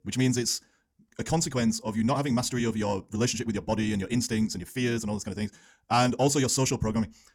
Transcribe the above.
which means it's a consequence of you not having mastery over your relationship with your body and your instincts and your fears and all those kind of things and also your social programming